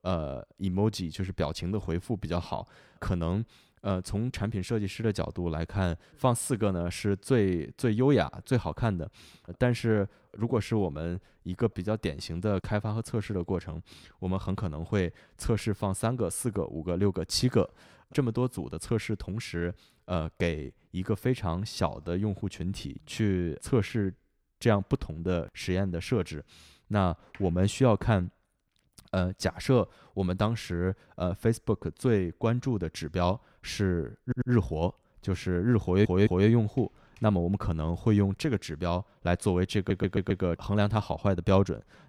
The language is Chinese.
呃 emoji 就是表情的回复比较好，可能。呃，从产品设计师的角度来看，放四个呢是最最优雅、最好看的。但是如果是我们一个比较典型的开发和测试的过程，我们很可能会测试放三个、四个、五个、六个、七个，这么多组的测试同时，呃，给一个非常小的用户群体去测试这样不同的实验的设置。那我们需要看，呃，假设我们当时呃，Facebook 最关注的指标。是日活，就是日活跃用户。那么我们可能会用这个指标来作为这个衡量它好坏的标准